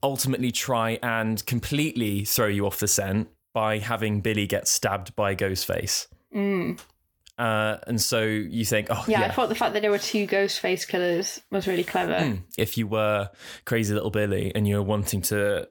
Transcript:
ultimately try and completely throw you off the scent. By having Billy get stabbed by Ghostface, mm. uh, and so you think, oh yeah, yeah, I thought the fact that there were two Ghostface killers was really clever. Mm. If you were crazy little Billy and you're wanting to